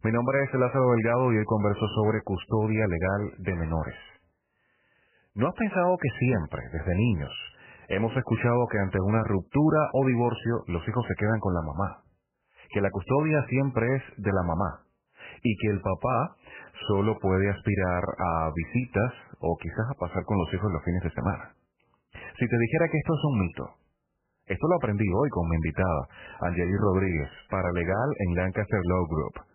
Mi nombre es Lázaro Delgado y hoy converso sobre custodia legal de menores. No has pensado que siempre, desde niños, hemos escuchado que ante una ruptura o divorcio los hijos se quedan con la mamá, que la custodia siempre es de la mamá y que el papá solo puede aspirar a visitas o quizás a pasar con los hijos los fines de semana. Si te dijera que esto es un mito, esto lo aprendí hoy con mi invitada, Angelie Rodríguez, para Legal en Lancaster Law Group.